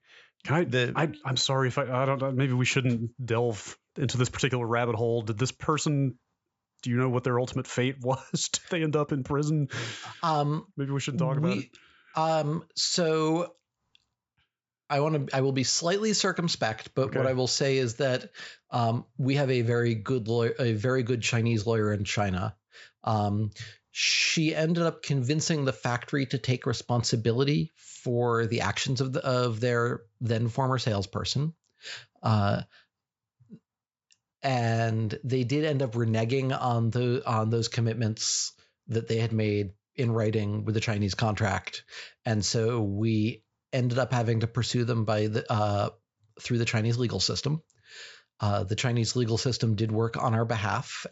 Can I, the, I I'm sorry if I I don't know. maybe we shouldn't delve into this particular rabbit hole did this person do you know what their ultimate fate was did they end up in prison um maybe we shouldn't talk we, about it um so I want to. I will be slightly circumspect, but okay. what I will say is that um, we have a very good, lawyer, a very good Chinese lawyer in China. Um, she ended up convincing the factory to take responsibility for the actions of, the, of their then former salesperson, uh, and they did end up reneging on the on those commitments that they had made in writing with the Chinese contract, and so we. Ended up having to pursue them by the uh, through the Chinese legal system. Uh, the Chinese legal system did work on our behalf,